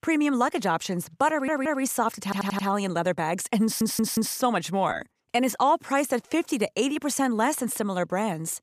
premium luggage options, buttery soft Italian leather bags, and so much more. And it's all priced at 50 to 80% less than similar brands.